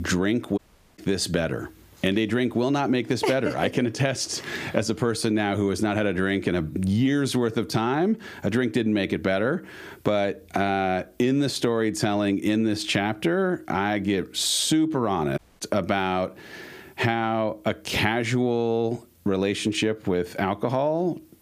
drink will make this better and a drink will not make this better i can attest as a person now who has not had a drink in a year's worth of time a drink didn't make it better but uh, in the storytelling in this chapter i get super honest about how a casual relationship with alcohol